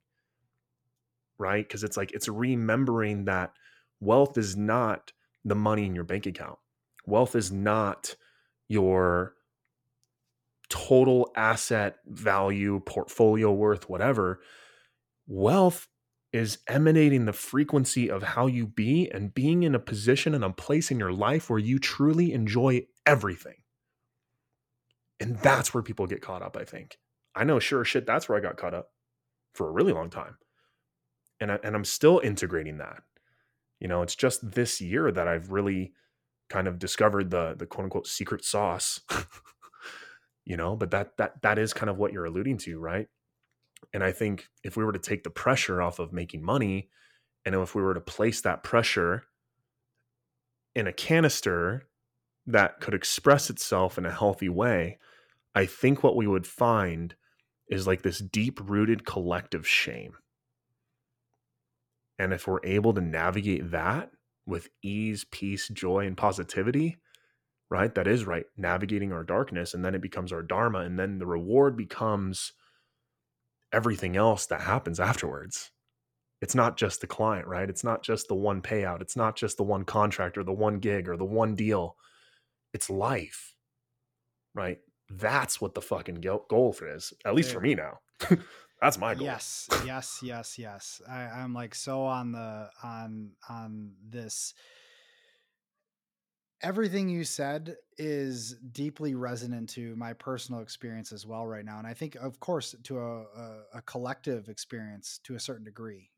Right. Cause it's like, it's remembering that wealth is not the money in your bank account, wealth is not your, total asset value portfolio worth whatever wealth is emanating the frequency of how you be and being in a position and a place in your life where you truly enjoy everything and that's where people get caught up i think i know sure shit that's where i got caught up for a really long time and i and i'm still integrating that you know it's just this year that i've really kind of discovered the the quote-unquote secret sauce you know but that that that is kind of what you're alluding to right and i think if we were to take the pressure off of making money and if we were to place that pressure in a canister that could express itself in a healthy way i think what we would find is like this deep rooted collective shame and if we're able to navigate that with ease peace joy and positivity right that is right navigating our darkness and then it becomes our dharma and then the reward becomes everything else that happens afterwards it's not just the client right it's not just the one payout it's not just the one contract or the one gig or the one deal it's life right that's what the fucking goal for is at least hey, for me right. now that's my goal yes yes yes yes I, i'm like so on the on on this everything you said is deeply resonant to my personal experience as well right now and i think of course to a, a collective experience to a certain degree